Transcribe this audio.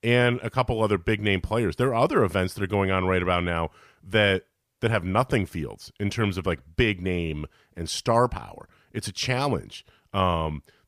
and a couple other big name players. There are other events that are going on right about now that that have nothing fields in terms of like big name and star power. It's a challenge. Um,